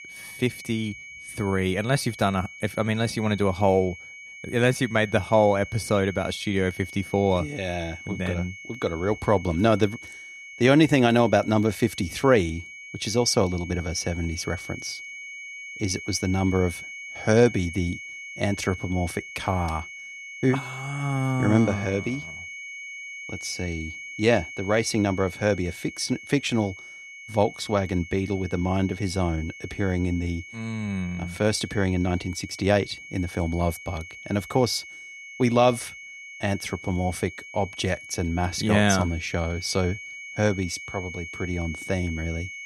three, unless you've done a, if, I mean, unless you want to do a whole, unless you've made the whole episode about Studio Fifty Four. Yeah, and we've then... got a, we've got a real problem. No, the the only thing I know about number fifty three, which is also a little bit of a seventies reference, is it was the number of Herbie, the anthropomorphic car. Who ah. you remember Herbie? Let's see. Yeah, the racing number of Herbie, a fix, fictional Volkswagen Beetle with a mind of his own, appearing in the mm. uh, first appearing in 1968 in the film Love Bug, and of course, we love anthropomorphic objects and mascots yeah. on the show. So Herbie's probably pretty on theme, really.